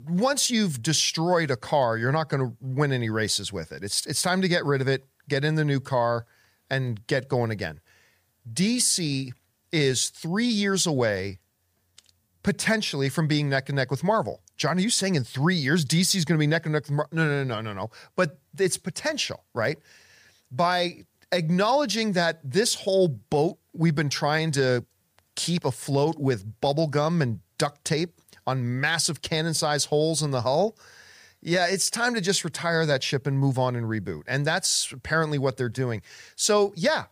once you've destroyed a car, you're not gonna win any races with it. It's, it's time to get rid of it, get in the new car and get going again. DC is three years away potentially from being neck and neck with Marvel. John, are you saying in three years DC is gonna be neck and neck with Marvel? No, no, no, no, no, no. But it's potential, right? By acknowledging that this whole boat we've been trying to keep afloat with bubblegum and duct tape on massive cannon-sized holes in the hull yeah it's time to just retire that ship and move on and reboot and that's apparently what they're doing so yeah